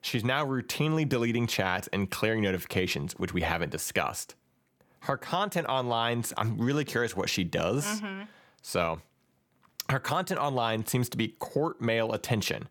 She's now routinely deleting chats and clearing notifications, which we haven't discussed her content online i'm really curious what she does mm-hmm. so her content online seems to be court mail attention